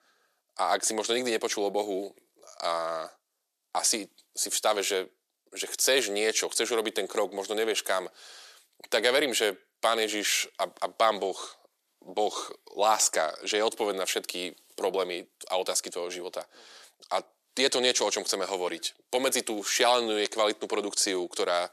a ak si možno nikdy nepočul o Bohu a, a si, si v stave, že, že chceš niečo, chceš urobiť ten krok, možno nevieš kam, tak ja verím, že pán Ježiš a, a pán Boh, Boh, láska, že je odpovedná na všetky problémy a otázky toho života. A je to niečo, o čom chceme hovoriť. Pomedzi tú šialenú, je kvalitnú produkciu, ktorá